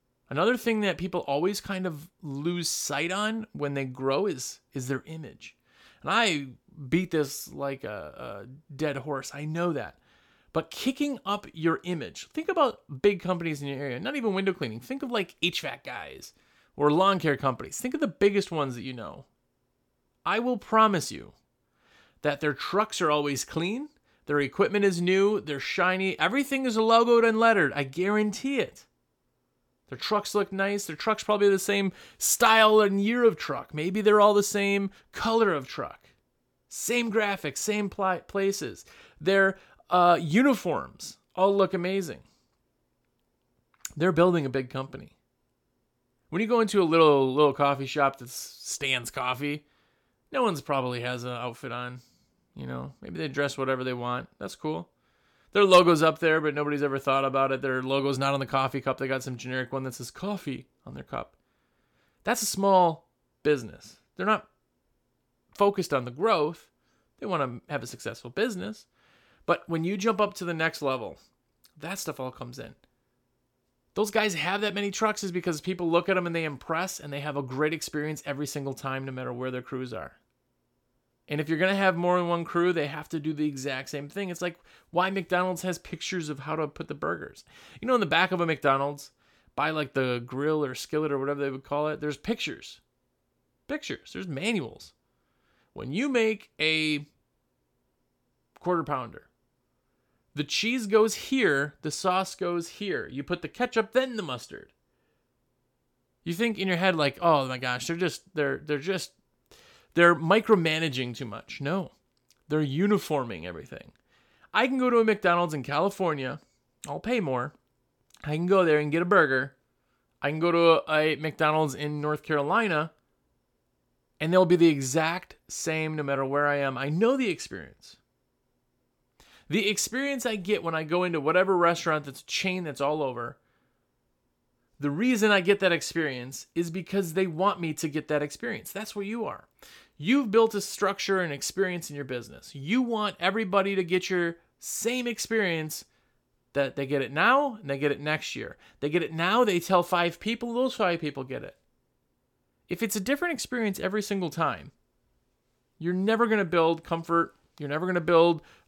Another thing that people always kind of lose sight on when they grow is, is their image. And I beat this like a, a dead horse. I know that. But kicking up your image, think about big companies in your area, not even window cleaning. Think of like HVAC guys or lawn care companies. Think of the biggest ones that you know. I will promise you that their trucks are always clean, their equipment is new, they're shiny, everything is logoed and lettered. I guarantee it. Their trucks look nice. Their trucks probably the same style and year of truck. Maybe they're all the same color of truck. Same graphics. Same pl- places. Their uh, uniforms all look amazing. They're building a big company. When you go into a little little coffee shop that stands coffee, no one's probably has an outfit on. You know, maybe they dress whatever they want. That's cool. Their logos up there but nobody's ever thought about it. Their logo's not on the coffee cup. They got some generic one that says coffee on their cup. That's a small business. They're not focused on the growth. They want to have a successful business. But when you jump up to the next level, that stuff all comes in. Those guys have that many trucks is because people look at them and they impress and they have a great experience every single time no matter where their crews are. And if you're going to have more than one crew, they have to do the exact same thing. It's like why McDonald's has pictures of how to put the burgers. You know in the back of a McDonald's, by like the grill or skillet or whatever they would call it, there's pictures. Pictures. There's manuals. When you make a quarter pounder, the cheese goes here, the sauce goes here. You put the ketchup then the mustard. You think in your head like, "Oh, my gosh, they're just they're they're just they're micromanaging too much. No. They're uniforming everything. I can go to a McDonald's in California, I'll pay more. I can go there and get a burger. I can go to a McDonald's in North Carolina and they'll be the exact same no matter where I am. I know the experience. The experience I get when I go into whatever restaurant that's a chain that's all over, the reason I get that experience is because they want me to get that experience. That's where you are. You've built a structure and experience in your business. You want everybody to get your same experience that they get it now and they get it next year. They get it now, they tell five people, those five people get it. If it's a different experience every single time, you're never going to build comfort. You're never going to build